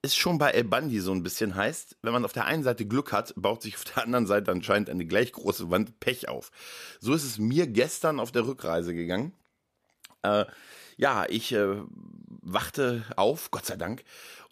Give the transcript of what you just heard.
es schon bei El Bandi so ein bisschen heißt, wenn man auf der einen Seite Glück hat, baut sich auf der anderen Seite anscheinend eine gleich große Wand Pech auf. So ist es mir gestern auf der Rückreise gegangen. Äh, ja, ich äh, wachte auf, Gott sei Dank.